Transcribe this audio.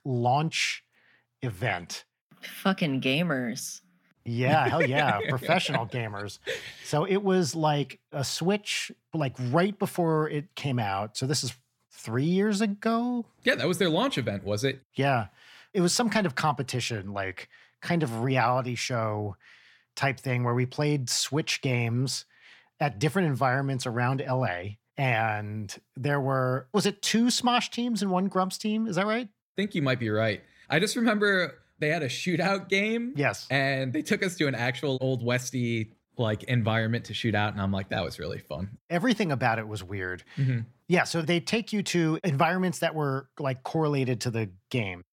launch event. Fucking gamers. Yeah, hell yeah. Professional gamers. So it was like a Switch like right before it came out. So this is 3 years ago. Yeah, that was their launch event, was it? Yeah. It was some kind of competition like kind of reality show type thing where we played Switch games. At different environments around LA. And there were, was it two Smosh teams and one Grumps team? Is that right? I think you might be right. I just remember they had a shootout game. Yes. And they took us to an actual Old Westy. Like, environment to shoot out. And I'm like, that was really fun. Everything about it was weird. Mm-hmm. Yeah. So they take you to environments that were like correlated to the game.